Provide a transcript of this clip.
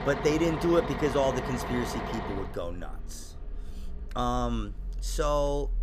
but they didn't do it because all the conspiracy people would go nuts. Um, so